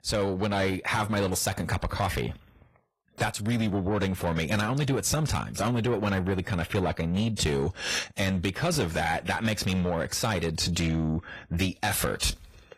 So, when I have my little second cup of coffee, that's really rewarding for me. And I only do it sometimes. I only do it when I really kind of feel like I need to. And because of that, that makes me more excited to do the effort